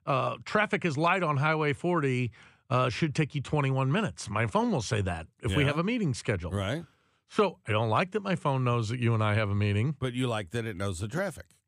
Uh, traffic is light on Highway 40 uh should take you 21 minutes my phone will say that if yeah. we have a meeting scheduled right so i don't like that my phone knows that you and i have a meeting but you like that it knows the traffic